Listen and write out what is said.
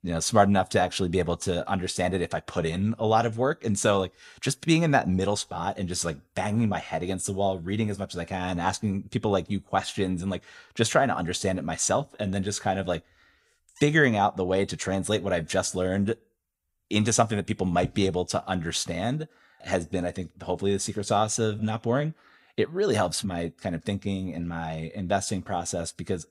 you know smart enough to actually be able to understand it if i put in a lot of work and so like just being in that middle spot and just like banging my head against the wall reading as much as i can asking people like you questions and like just trying to understand it myself and then just kind of like figuring out the way to translate what i've just learned into something that people might be able to understand has been i think hopefully the secret sauce of not boring It really helps my kind of thinking and my investing process because